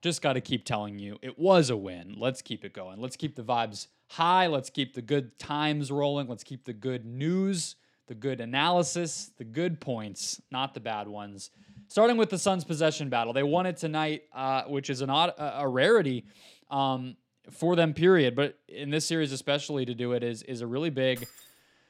Just got to keep telling you, it was a win. Let's keep it going. Let's keep the vibes high. Let's keep the good times rolling. Let's keep the good news, the good analysis, the good points, not the bad ones. Starting with the Suns' possession battle. They won it tonight, uh, which is an odd, a, a rarity um, for them, period. But in this series, especially, to do it is, is a really big